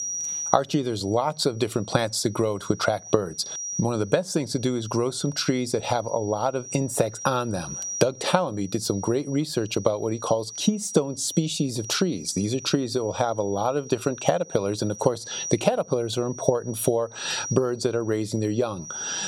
Archie, there's lots of different plants to grow to attract birds. One of the best things to do is grow some trees that have a lot of insects on them. Doug Tallamy did some great research about what he calls keystone species of trees. These are trees that will have a lot of different caterpillars, and of course, the caterpillars are important for birds that are raising their young.